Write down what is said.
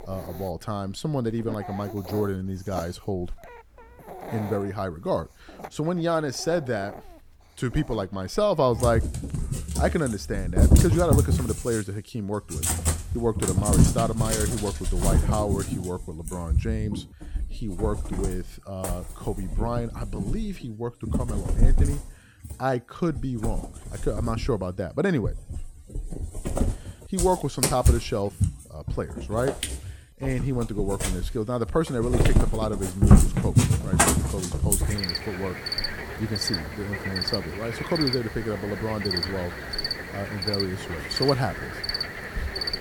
Uh, of all time, someone that even like a Michael Jordan and these guys hold in very high regard. So when Giannis said that to people like myself, I was like, I can understand that because you got to look at some of the players that Hakeem worked with. He worked with Amari Stoudemire. He worked with Dwight Howard. He worked with LeBron James. He worked with uh, Kobe Bryant. I believe he worked with Carmelo Anthony. I could be wrong. I could, I'm not sure about that. But anyway, he worked with some top of the shelf uh, players, right? And he went to go work on their skills. Now, the person that really picked up a lot of his moves was Kobe, right? If you look at Kobe's post game, his footwork, you can see the influence of it, right? So Kobe was able to pick it up, but LeBron did as well uh, in various ways. So what happens?